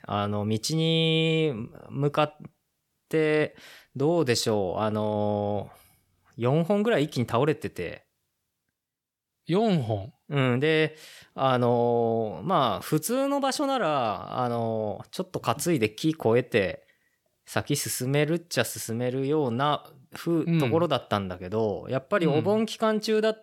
あの、道に向かって、どうでしょう、あの、4本ぐらい一気に倒れてて。4本うん。で、あのー、まあ、普通の場所なら、あのー、ちょっと担いで木越えて、先進めるっちゃ進めるようなふう、ところだったんだけど、うん、やっぱりお盆期間中だっ